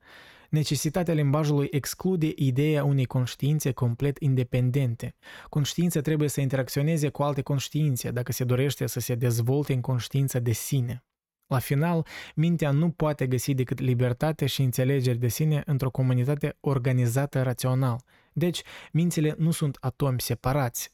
Necesitatea limbajului exclude ideea unei conștiințe complet independente. Conștiința trebuie să interacționeze cu alte conștiințe dacă se dorește să se dezvolte în conștiința de sine. La final, mintea nu poate găsi decât libertate și înțelegeri de sine într-o comunitate organizată rațional. Deci, mințile nu sunt atomi separați,